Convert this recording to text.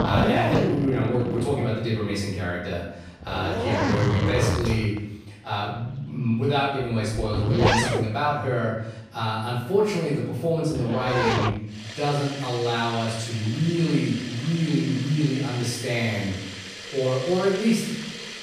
and I think you know, we're, we're talking about the Deborah Messing character uh, here, where we basically, uh, without giving away spoilers, we learn something about her. Uh, unfortunately, the performance and the writing doesn't allow us to really, really, really understand, or, or at least,